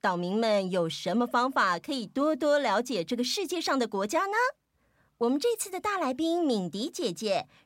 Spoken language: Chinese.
岛民们有什么方法可以多多了解这个世界上的国家呢？我们这次的大来宾敏迪姐姐